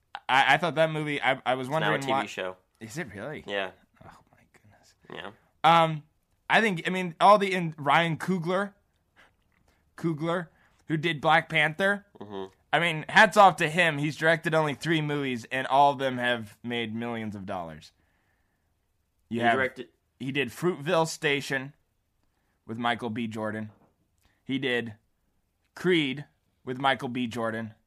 I thought that movie. I, I was wondering it's a TV why. Show. Is it really? Yeah. Oh my goodness. Yeah. Um, I think. I mean, all the in Ryan Coogler, Coogler, who did Black Panther. Mm-hmm. I mean, hats off to him. He's directed only three movies, and all of them have made millions of dollars. You he have, directed. He did Fruitville Station, with Michael B. Jordan. He did Creed with Michael B. Jordan.